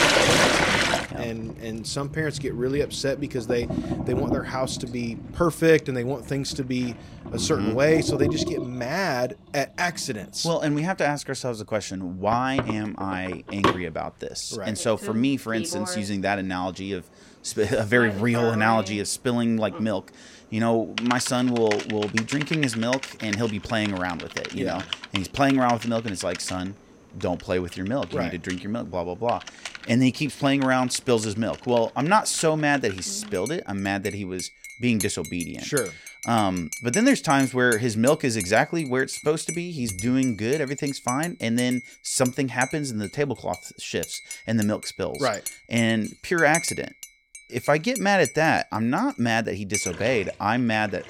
have an accident. Yep. And, and some parents get really upset because they they want their house to be perfect and they want things to be a mm-hmm. certain way. So they just get mad at accidents. Well, and we have to ask ourselves the question, why am I angry about this? Right. And so for me, for instance, using that analogy of sp- a very real analogy of spilling like milk, you know, my son will will be drinking his milk and he'll be playing around with it, you yeah. know and he's playing around with the milk and it's like, son, don't play with your milk. You right. need to drink your milk. Blah blah blah, and then he keeps playing around, spills his milk. Well, I'm not so mad that he spilled it. I'm mad that he was being disobedient. Sure, um, but then there's times where his milk is exactly where it's supposed to be. He's doing good. Everything's fine, and then something happens, and the tablecloth shifts, and the milk spills. Right, and pure accident. If I get mad at that, I'm not mad that he disobeyed. I'm mad that